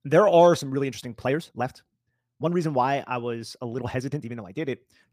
there are some really interesting players left one reason why i was a little hesitant even though i did it